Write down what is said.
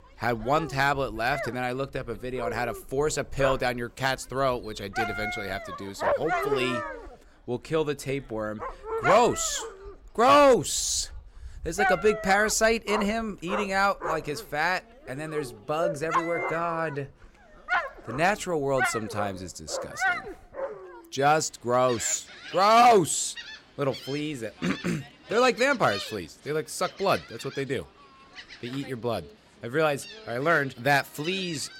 had one tablet left, and then I looked up a video on how to force a pill down your cat's throat, which I did eventually have to do. So hopefully we'll kill the tapeworm. Gross. Gross. There's like a big parasite in him eating out like his fat, and then there's bugs everywhere. God, the natural world sometimes is disgusting. Just gross. Gross. Little fleas that. They're like vampires' fleas. They like suck blood. That's what they do. They eat your blood. I've realized, or I learned, that fleas